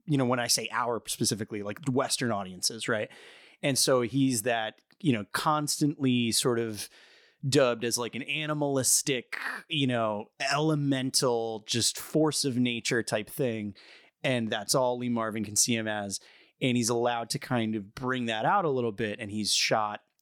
you know when I say our specifically like Western audiences, right? And so he's that you know constantly sort of dubbed as like an animalistic, you know, elemental just force of nature type thing and that's all Lee Marvin can see him as and he's allowed to kind of bring that out a little bit and he's shot